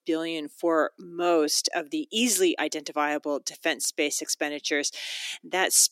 billion for most of the easily identifiable defense space expenditures that